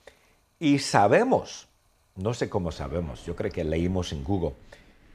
Y sabemos. No sé cómo sabemos, yo creo que leímos en Google